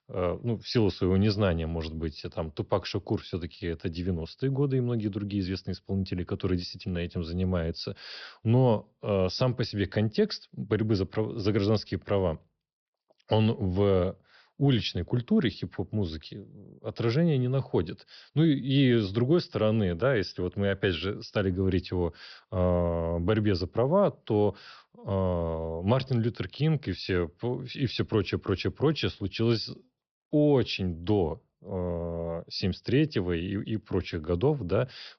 э, ну, в силу своего незнания, может быть, там Тупак Шакур все-таки это 90-е годы и многие другие известные исполнители, которые действительно этим занимаются. Но э, сам по себе контекст борьбы за, за гражданские права, он в уличной культуре хип-хоп музыки отражения не находит. Ну и, и с другой стороны, да, если вот мы опять же стали говорить о э, борьбе за права, то э, Мартин Лютер Кинг и все и все прочее, прочее, прочее случилось очень до э, 73-го и, и прочих годов, да,